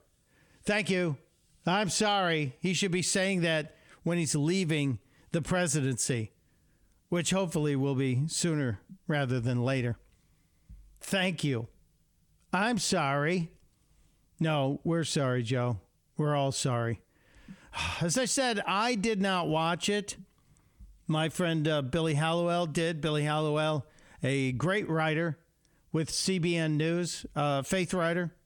Thank you. I'm sorry. He should be saying that when he's leaving the presidency, which hopefully will be sooner rather than later. Thank you. I'm sorry. No, we're sorry, Joe. We're all sorry. As I said, I did not watch it. My friend uh, Billy Hallowell did Billy Hallowell, a great writer with CBN News, a uh, faith writer,